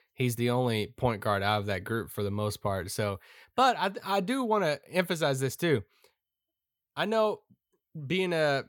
he's the only point guard out of that group for the most part. So, but I I do want to emphasize this too. I know. Being a